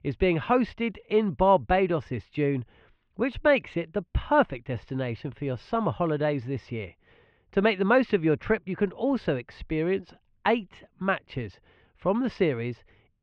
is being hosted in Barbados this June, which makes it the perfect destination for your summer holidays this year. To make the most of your trip, you can also experience eight matches from the series